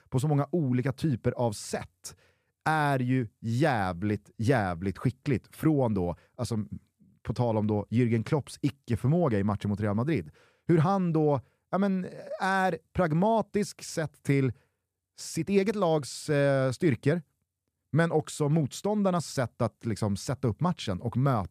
på så många olika typer av sätt är ju jävligt, jävligt skickligt. Från då, alltså på tal om då Jürgen Klopps icke-förmåga i matchen mot Real Madrid. Hur han då är pragmatisk sett till sitt eget lags styrkor men också motståndarnas sätt att liksom sätta upp matchen och